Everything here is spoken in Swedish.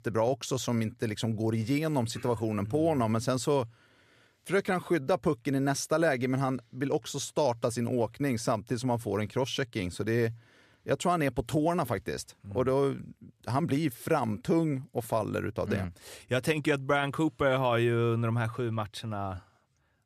också som inte liksom går igenom situationen mm. på honom. Men sen så försöker han skydda pucken i nästa läge men han vill också starta sin åkning samtidigt som han får en crosschecking. Så det är, jag tror han är på tårna faktiskt. Mm. Och då, han blir framtung och faller utav mm. det. Jag tänker ju att Brian Cooper har ju under de här sju matcherna